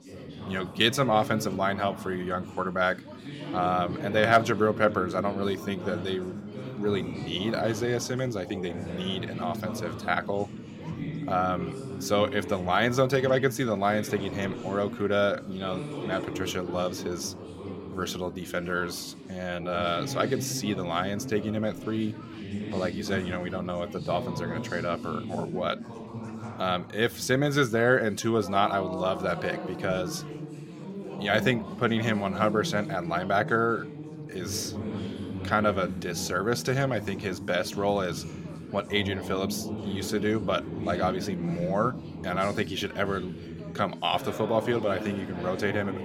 you know, get some offensive line help for your young quarterback. Um, and they have Jabril Peppers. I don't really think that they really need Isaiah Simmons. I think they need an offensive tackle. Um, so if the Lions don't take him, I could see the Lions taking him or Okuda. You know, Matt Patricia loves his versatile defenders. And uh, so I could see the Lions taking him at three. But like you said, you know, we don't know if the Dolphins are going to trade up or, or what. Um, if Simmons is there and two is not, I would love that pick because. Yeah, I think putting him 100% at linebacker is kind of a disservice to him. I think his best role is what Adrian Phillips used to do, but like obviously more. And I don't think he should ever come off the football field, but I think you can rotate him